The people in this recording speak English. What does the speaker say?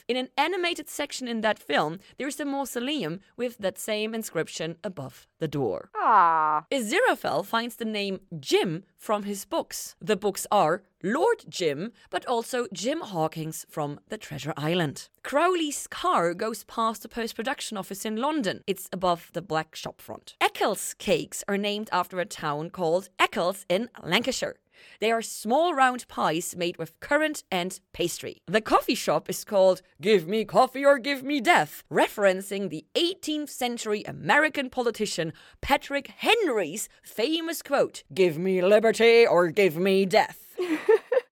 In an animated section in that film, there is a mausoleum with that same inscription above the door. Ah. finds the name Jim from his books. The books are Lord Jim, but also Jim Hawkins from the Treasure Island. Crowley's car goes past the post production office in London. It's above the black shopfront. Eccles Cakes are named after a town called Eccles in Lancashire. They are small round pies made with currant and pastry. The coffee shop is called Give Me Coffee or Give Me Death, referencing the 18th century American politician Patrick Henry's famous quote Give me liberty or give me death.